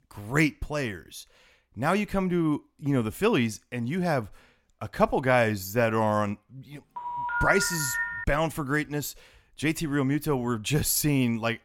great players now you come to you know the phillies and you have a couple guys that are on you know, bryce is bound for greatness jt Realmuto, we're just seeing like